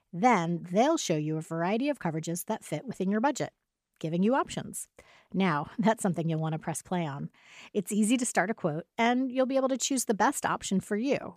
then they'll show you a variety of coverages that fit within your budget. Giving you options. Now, that's something you'll want to press play on. It's easy to start a quote, and you'll be able to choose the best option for you